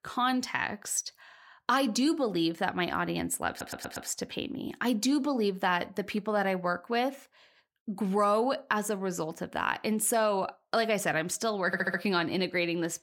context, I do believe that my audience loves to pay me. I do believe that the people that I work with grow as a result of that. And so, like I said, I'm still working on integrating this